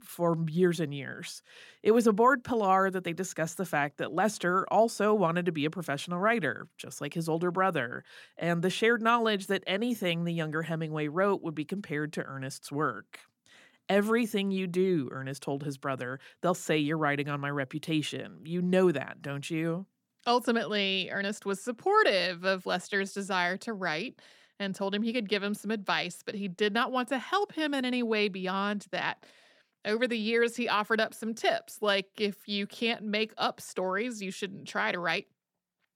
for years and years. It was aboard Pilar that they discussed the fact that Lester also wanted to be a professional writer, just like his older brother, and the shared knowledge that anything the younger Hemingway wrote would be compared to Ernest's work. Everything you do, Ernest told his brother, they'll say you're writing on my reputation. You know that, don't you? Ultimately, Ernest was supportive of Lester's desire to write and told him he could give him some advice but he did not want to help him in any way beyond that. Over the years he offered up some tips like if you can't make up stories you shouldn't try to write